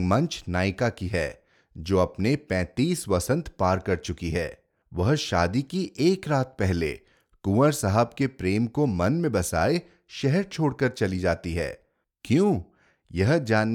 नायिका की है जो अपने 35 वसंत पार कर चुकी है वह शादी की एक रात पहले कुंवर साहब के प्रेम को मन में बसाए शहर छोड़कर चली जाती है क्यों यह